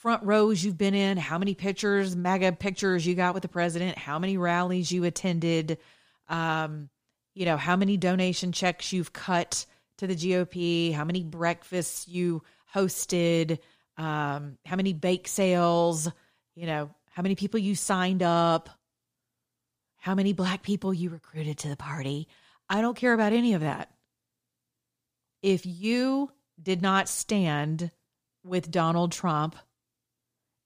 Front rows you've been in, how many pictures, MAGA pictures you got with the president, how many rallies you attended, um, you know, how many donation checks you've cut to the GOP, how many breakfasts you hosted, um, how many bake sales, you know, how many people you signed up, how many black people you recruited to the party. I don't care about any of that. If you did not stand with Donald Trump,